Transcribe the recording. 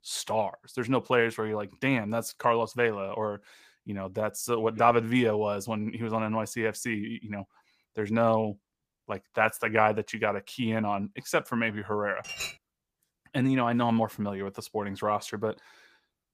Stars. There's no players where you're like, damn, that's Carlos Vela, or you know, that's uh, what David Villa was when he was on NYCFC. You know, there's no like that's the guy that you got to key in on, except for maybe Herrera. And you know, I know I'm more familiar with the Sporting's roster, but